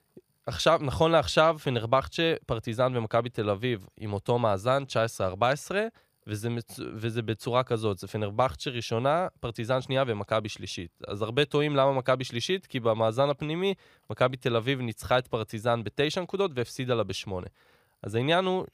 אני... עכשיו, נכון לעכשיו, פנרבחצ'ה, פרטיזן ומכבי תל אביב, עם אותו מאזן, 19-14, וזה, מצ... וזה בצורה כזאת. זה פנרבחצ'ה ראשונה, פרטיזן שנייה ומכבי שלישית. אז הרבה טועים למה מכבי שלישית, כי במאזן הפנימי, מכבי תל אביב ניצחה את פרטיזן בתשע נקודות, והפסידה לה בשמונה. אז העניין הוא